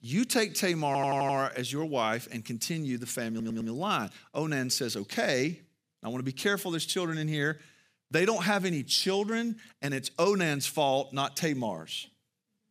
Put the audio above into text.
"You take Tamar as your wife and continue the family line." Onan says, "Okay." I wanna be careful, there's children in here. They don't have any children, and it's Onan's fault, not Tamar's.